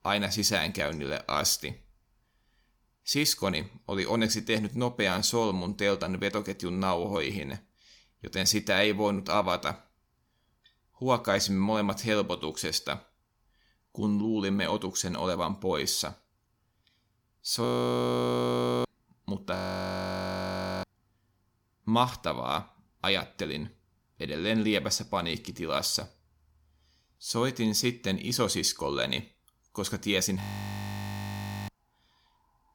Aina sisäänkäynnille asti. Siskoni oli onneksi tehnyt nopean solmun teltan vetoketjun nauhoihin, joten sitä ei voinut avata. Huokaisimme molemmat helpotuksesta, kun luulimme otuksen olevan poissa. Soitin mutta Mahtavaa, ajattelin, edelleen lievässä paniikkitilassa. Soitin sitten isosiskolleni koska tiesin